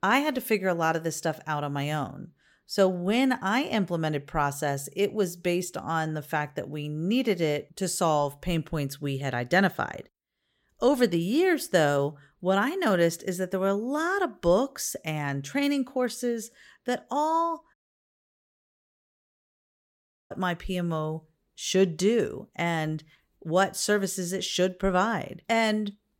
i had to figure a lot of this stuff out on my own so when i implemented process it was based on the fact that we needed it to solve pain points we had identified over the years though what i noticed is that there were a lot of books and training courses that all what my pmo should do and what services it should provide and